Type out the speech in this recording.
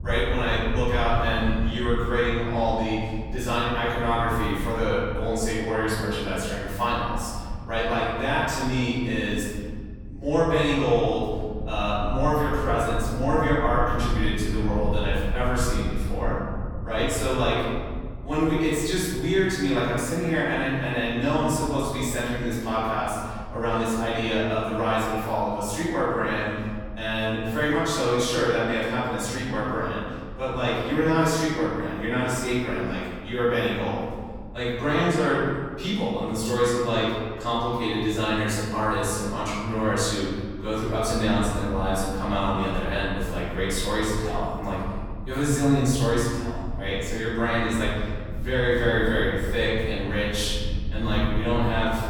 right? When I look out and you are creating all the design iconography for the Golden State Warriors merchandise during the finals, right? Like that to me is more Benny Gold. Uh, more of your presence, more of your art contributed to the world than i 've ever seen before, right so like when we it 's just weird to me like i 'm sitting here and i and I know i 'm supposed to be centering this podcast around this idea of the rise and a fall of a streetwear brand, and very much so sure that may have happened a streetwear brand, but like you are not a streetwear brand you 're not a skate brand, like you're Benny gold like brands are people, and the stories of like complicated designers and artists and entrepreneurs who go through ups and downs in their lives and come out on the other end with like great stories to tell and like you have a zillion stories to tell right so your brand is like very very very thick and rich and like we don't have